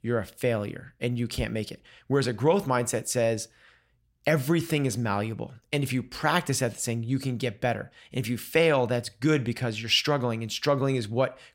you're a failure, and you can't make it. Whereas a growth mindset says everything is malleable, and if you practice that thing, you can get better. And if you fail, that's good because you're struggling, and struggling is what